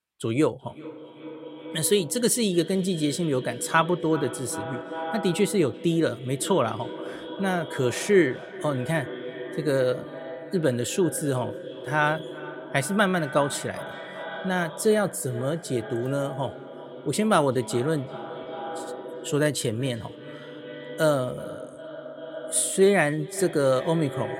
左右哈。那所以这个是一个跟季节性流感差不多的致死率，它的确是有低了，没错了哈。那可是哦，你看这个日本的数字哈，它还是慢慢的高起来的。那这要怎么解读呢？哈，我先把我的结论说在前面哈。呃，虽然这个奥密克戎